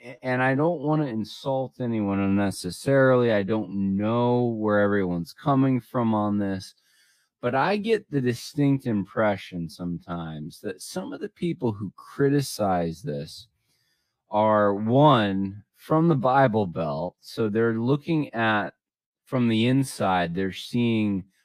And I don't want to insult anyone unnecessarily. I don't know where everyone's coming from on this. But I get the distinct impression sometimes that some of the people who criticize this are, one, from the Bible belt. So they're looking at from the inside, they're seeing